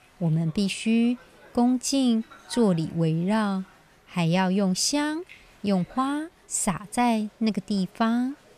我们必须恭敬坐里围绕，还要用香、用花洒在那个地方。